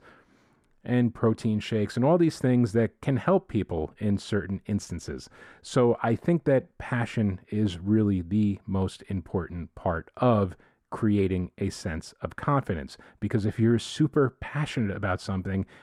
and protein shakes, and all these things that can help people in certain instances. So, I think that passion is really the most important part of creating a sense of confidence. Because if you're super passionate about something,